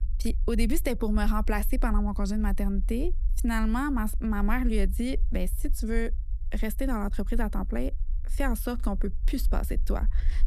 Puis au début, c'était pour me remplacer pendant mon congé de maternité. Finalement, ma, ma mère lui a dit, ben, si tu veux rester dans l'entreprise à temps plein. « Fais en sorte qu'on ne peut plus se passer de toi.